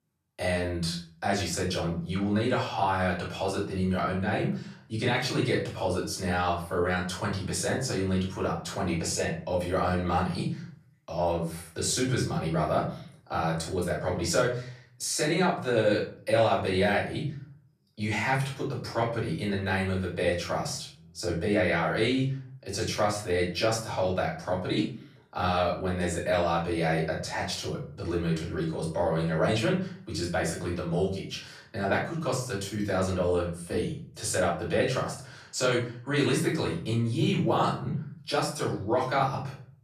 and as you said, John, you will need a higher deposit than in your own name. You can actually get deposits now for around 20%. So you'll need to put up 20% of your own money, of the super's money, rather, uh, towards that property. So setting up the LRBA, you have to put the property in the name of a bare trust. So B A R E, it's a trust there just to hold that property. Uh, when there's the LRBA attached to it, the limited recourse borrowing arrangement, which is basically the mortgage. Now that could cost a two thousand dollar fee to set up the bear trust. So realistically, in year one, just to rock up